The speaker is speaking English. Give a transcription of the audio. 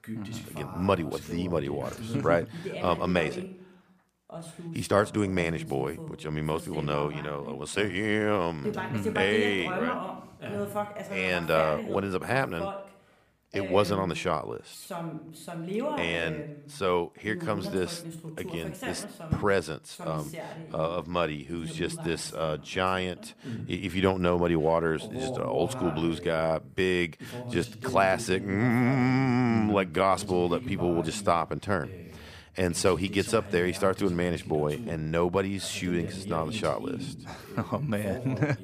uh-huh. again. Muddy the Muddy Waters, right? um, amazing. He starts doing Manish Boy, which I mean, most people know, you know, like, we'll say him, mm-hmm. hey, right? And uh, what ends up happening, it wasn't on the shot list. And so here comes this, again, this presence um, uh, of Muddy, who's just this uh, giant, if you don't know Muddy Waters, it's just an old school blues guy, big, just classic, mm, mm-hmm. like gospel that people will just stop and turn. And so he gets up there, he starts doing Manish Boy, and nobody's shooting because it's not on the shot list. Oh, man.